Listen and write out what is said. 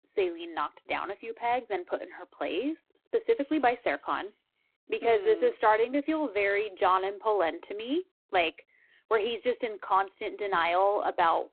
saline knocked down a few pegs and put in her place specifically by sercon because mm. this is starting to feel very john and poland to me like where he's just in constant denial about